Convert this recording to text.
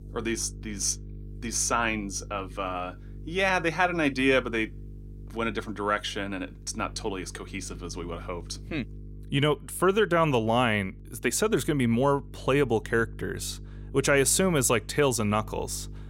or these these these signs of uh, yeah, they had an idea, but they went a different direction, and it's not totally as cohesive as we would have hoped. Hmm. You know, further down the line, they said there's going to be more playable characters, which I assume is like Tails and Knuckles.